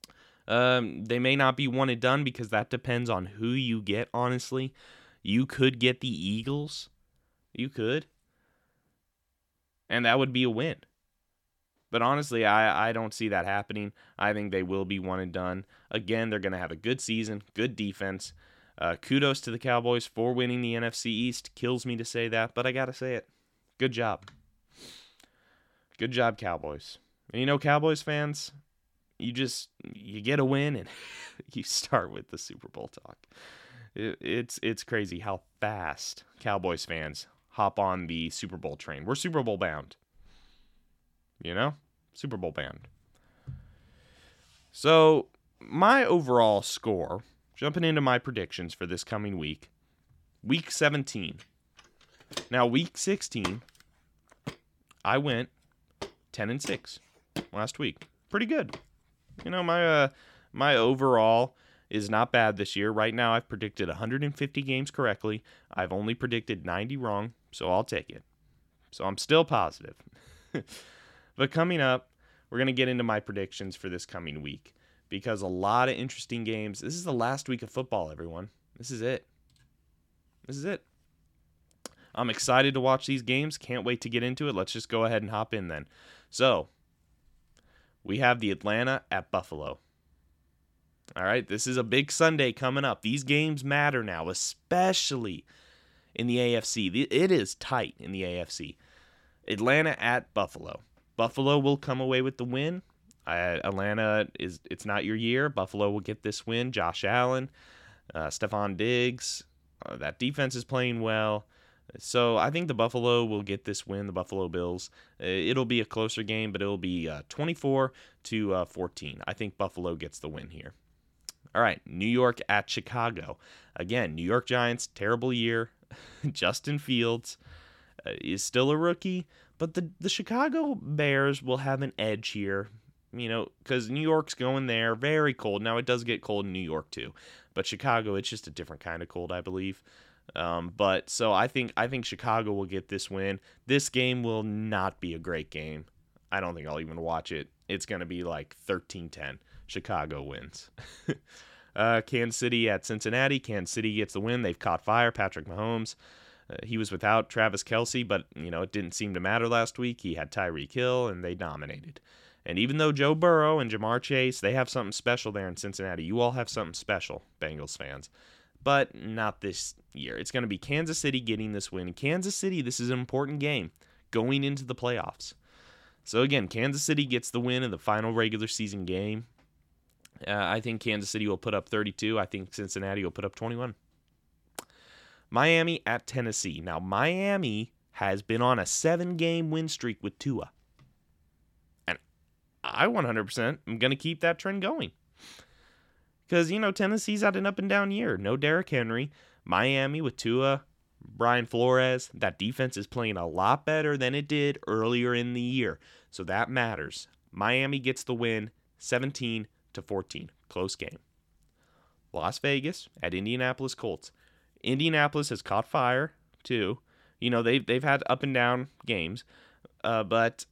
Um, They may not be one and done because that depends on who you get. Honestly, you could get the Eagles, you could, and that would be a win but honestly I, I don't see that happening i think they will be one and done again they're going to have a good season good defense uh, kudos to the cowboys for winning the nfc east kills me to say that but i gotta say it good job good job cowboys and you know cowboys fans you just you get a win and you start with the super bowl talk it, It's it's crazy how fast cowboys fans hop on the super bowl train we're super bowl bound you know, Super Bowl band. So my overall score. Jumping into my predictions for this coming week, week seventeen. Now week sixteen. I went ten and six last week. Pretty good. You know my uh, my overall is not bad this year. Right now I've predicted one hundred and fifty games correctly. I've only predicted ninety wrong. So I'll take it. So I'm still positive. But coming up, we're going to get into my predictions for this coming week because a lot of interesting games. This is the last week of football, everyone. This is it. This is it. I'm excited to watch these games. Can't wait to get into it. Let's just go ahead and hop in then. So, we have the Atlanta at Buffalo. All right, this is a big Sunday coming up. These games matter now, especially in the AFC. It is tight in the AFC. Atlanta at Buffalo. Buffalo will come away with the win. I, Atlanta is—it's not your year. Buffalo will get this win. Josh Allen, uh, Stephon Diggs—that uh, defense is playing well. So I think the Buffalo will get this win. The Buffalo Bills—it'll be a closer game, but it'll be uh, 24 to uh, 14. I think Buffalo gets the win here. All right, New York at Chicago. Again, New York Giants—terrible year. Justin Fields. Uh, is still a rookie but the the chicago bears will have an edge here you know because new york's going there very cold now it does get cold in new york too but chicago it's just a different kind of cold i believe um but so i think i think chicago will get this win this game will not be a great game i don't think i'll even watch it it's going to be like 13 10 chicago wins uh kansas city at cincinnati kansas city gets the win they've caught fire patrick mahomes he was without Travis Kelsey, but, you know, it didn't seem to matter last week. He had Tyreek Hill, and they dominated. And even though Joe Burrow and Jamar Chase, they have something special there in Cincinnati. You all have something special, Bengals fans. But not this year. It's going to be Kansas City getting this win. Kansas City, this is an important game going into the playoffs. So, again, Kansas City gets the win in the final regular season game. Uh, I think Kansas City will put up 32. I think Cincinnati will put up 21. Miami at Tennessee. Now Miami has been on a seven-game win streak with Tua, and I 100% am going to keep that trend going because you know Tennessee's had an up and down year. No Derrick Henry. Miami with Tua, Brian Flores. That defense is playing a lot better than it did earlier in the year, so that matters. Miami gets the win, 17 to 14, close game. Las Vegas at Indianapolis Colts. Indianapolis has caught fire too, you know. They've they've had up and down games, uh but